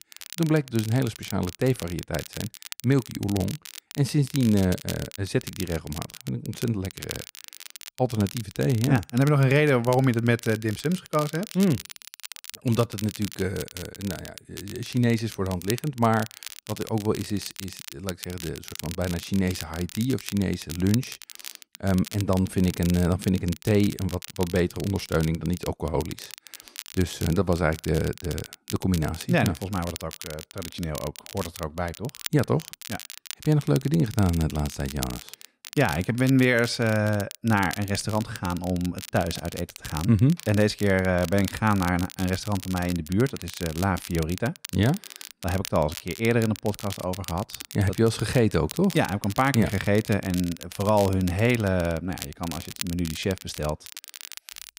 Toen bleek het dus een hele speciale theevariëteit te zijn. Milky Oolong. En sindsdien uh, uh, zet ik die regelmatig. Ik vind ik een ontzettend lekkere alternatieve thee. Ja. Ja, en dan heb je nog een reden waarom je dat met uh, Dim Sims gekozen hebt? Mm. Omdat het natuurlijk uh, uh, nou ja, Chinees is voor de hand liggend. Maar wat er ook wel is, is, is, is laat ik zeggen, de soort van bijna Chinese high tea of Chinese lunch. Um, en dan vind, ik een, uh, dan vind ik een thee een wat, wat betere ondersteuning dan niet alcoholisch. Dus uh, dat was eigenlijk de, de, de combinatie. En ja, nou, volgens mij wordt dat ook uh, traditioneel, ook, hoort het er ook bij, toch? Ja, toch? Ja. Heb jij nog leuke dingen gedaan de laatste tijd, Jonas? Ja, ik ben weer eens uh, naar een restaurant gegaan om thuis uit eten te gaan. Mm-hmm. En deze keer uh, ben ik gegaan naar een, een restaurant bij mij in de buurt, dat is uh, La Fiorita. Ja. Daar heb ik het al eens een keer eerder in de podcast over gehad. Ja, dat, heb je als gegeten ook, toch? Ja, heb ik een paar keer ja. gegeten. En vooral hun hele. Nou ja, je kan als je het menu die chef bestelt.